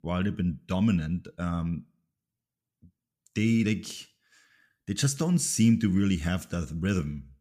while they've been dominant, um, they, like, they just don't seem to really have that rhythm,